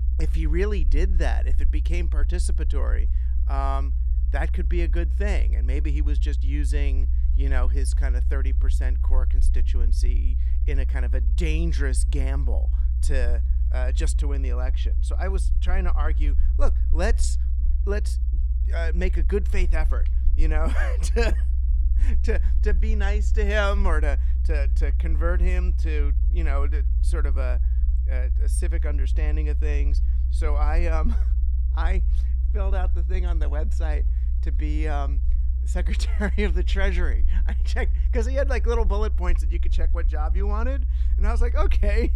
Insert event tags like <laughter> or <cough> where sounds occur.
if he really did that, if it became participatory." Um, that could be a good thing, and maybe he was just using, you know, his kind of 30% core constituency in a kind of a dangerous gamble to uh, just to win the election. So I was trying to argue, look, let's let's uh, make a good faith effort, you know, <laughs> to to to be nice to him or to to to convert him to you know to sort of a a, a civic understanding of things. So I um. <laughs> I filled out the thing on the website to be um, secretary of the treasury. I checked because he had like little bullet points that you could check what job you wanted, and I was like, "Okay,